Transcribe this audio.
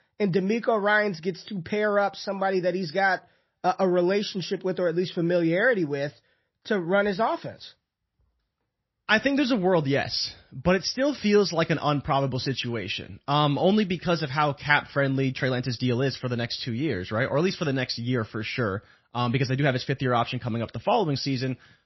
And D'Amico Ryan's gets to pair up somebody that he's got a, a relationship with, or at least familiarity with, to run his offense. I think there's a world, yes, but it still feels like an unprobable situation, um, only because of how cap friendly Trey Lance's deal is for the next two years, right? Or at least for the next year for sure, um, because they do have his fifth year option coming up the following season.